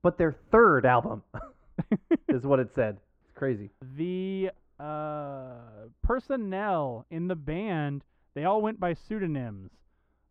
but their third album is what it said. It's crazy. The uh, personnel in the band, they all went by pseudonyms. Uh,